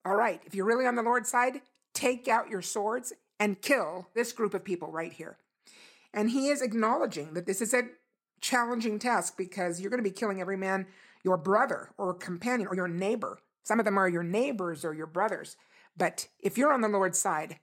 All right, if you're really on the Lord's side, take out your swords and kill this group of people right here. And he is acknowledging that this is a challenging task because you're going to be killing every man, your brother or companion or your neighbor. Some of them are your neighbors or your brothers. But if you're on the Lord's side,